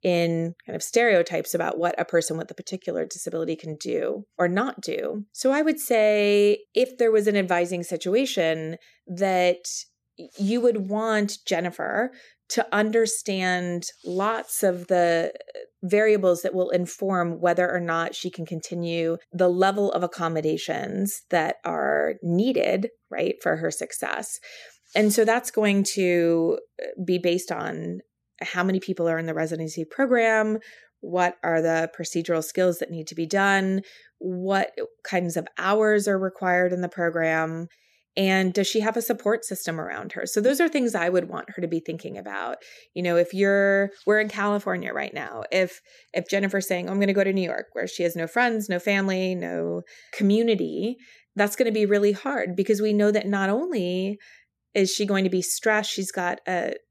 In kind of stereotypes about what a person with a particular disability can do or not do. So, I would say if there was an advising situation, that you would want Jennifer to understand lots of the variables that will inform whether or not she can continue the level of accommodations that are needed, right, for her success. And so that's going to be based on how many people are in the residency program, what are the procedural skills that need to be done, what kinds of hours are required in the program, and does she have a support system around her. So those are things I would want her to be thinking about. You know, if you're we're in California right now. If if Jennifer's saying oh, I'm going to go to New York where she has no friends, no family, no community, that's going to be really hard because we know that not only is she going to be stressed? She's got a,